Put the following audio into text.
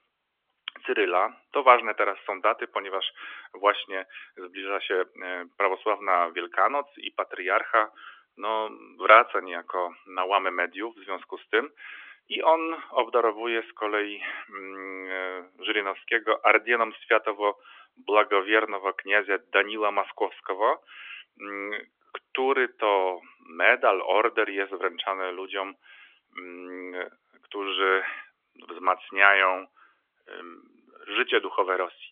Cyryla. To ważne teraz są daty, ponieważ właśnie zbliża się prawosławna Wielkanoc i patriarcha no, wraca niejako na łamy mediów. W związku z tym, i on obdarowuje z kolei Żyrynowskiego Ardienom światowo-blagowiernowo kniezja Danila Moskowskiego. Który to medal, order jest wręczany ludziom, którzy wzmacniają życie duchowe